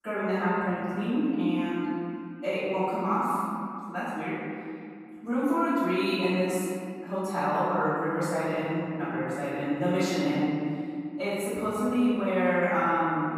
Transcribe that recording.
the handprint clean, and it won't come off. So that's weird. Room four hundred three in this hotel, or Riverside Inn, not Riverside Inn, the Mission Inn. It's supposedly where um,